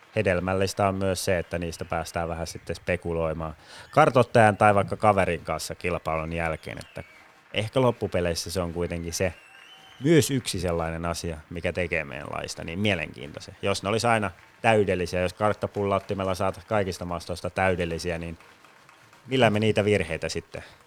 hedelmällistä on myös se, että niistä päästään vähän sitten spekuloimaan kartottajan tai vaikka kaverin kanssa kilpailun jälkeen, että ehkä loppupeleissä se on kuitenkin se myös yksi sellainen asia, mikä tekee meidän laista niin mielenkiintoinen. Jos ne olisi aina täydellisiä, jos karttapullauttimella saat kaikista maastosta täydellisiä, niin millä me niitä virheitä sitten